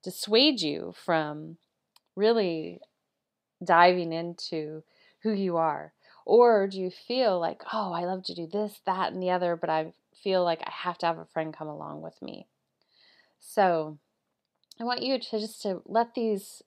dissuade you from really diving into who you are? Or do you feel like, oh, I love to do this, that, and the other, but I feel like I have to have a friend come along with me so i want you to just to let these